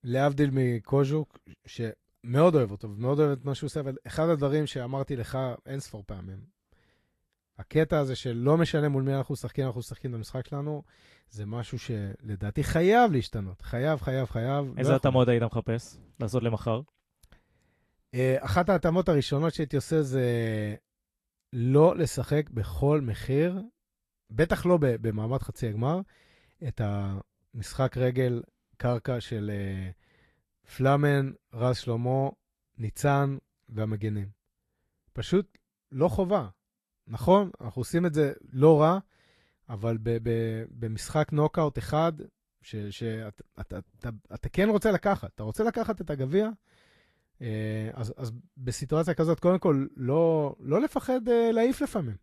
להבדיל מקוז'וק, שמאוד אוהב אותו, ומאוד אוהב את מה שהוא עושה, אבל אחד הדברים שאמרתי לך אין-ספור פעמים, הקטע הזה שלא משנה מול מי אנחנו משחקים, אנחנו משחקים במשחק שלנו, זה משהו שלדעתי חייב להשתנות. חייב, חייב, חייב. איזה לא אתה מאוד היית מחפש לעשות למחר? אחת ההתאמות הראשונות שהייתי עושה זה לא לשחק בכל מחיר, בטח לא במעמד חצי הגמר, את המשחק רגל קרקע של פלאמן, רז שלמה, ניצן והמגנים. פשוט לא חובה. נכון, אנחנו עושים את זה לא רע, אבל במשחק נוקאוט אחד, שאתה כן רוצה לקחת, אתה רוצה לקחת את הגביע, אז, אז בסיטואציה כזאת, קודם כל, לא, לא לפחד אה, להעיף לפעמים.